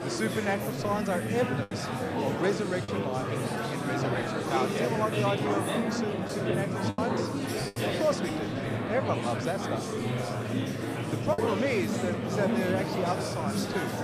The supernatural signs are evidence of resurrection life and resurrection power. Does anyone like the idea of su- supernatural signs? Of course we do. Everyone loves that stuff. The problem is that, is that there are actually other signs too.